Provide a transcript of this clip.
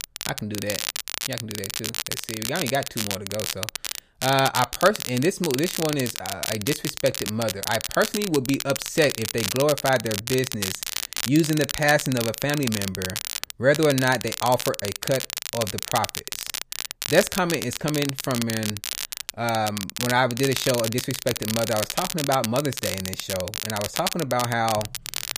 I can do that. Y'all can do that too. Let's see. We got only got two more to go. So, uh, I in pers- this mood this one is uh, a disrespected mother. I personally would be upset if they glorified their business using the passing of a family member, whether or not they offer a cut of the profits. This comment is coming from an, um, when I did a show, a disrespected mother. I was talking about Mother's Day in this show, and I was talking about how.